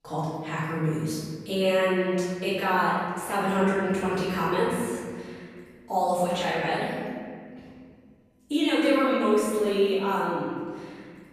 called Hacker News. And it got 720 comments, all of which I read you know, they were mostly um